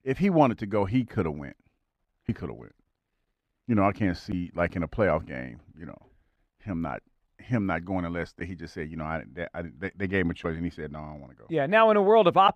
if he wanted to go he could have went he could have went you know i can't see like in a playoff game you know him not him not going unless he just said you know I they, I they gave him a choice and he said no i don't want to go yeah now in a world of